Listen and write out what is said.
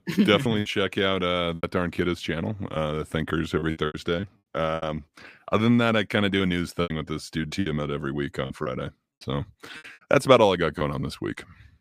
definitely check out uh that darn kiddos channel, uh The Thinkers every Thursday. Um other than that, I kind of do a news thing with this dude TM at every week on Friday. So that's about all I got going on this week.